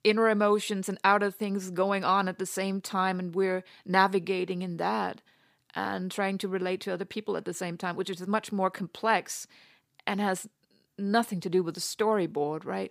inner emotions and outer things going on at the same time, and we're navigating in that and trying to relate to other people at the same time, which is much more complex and has nothing to do with the storyboard,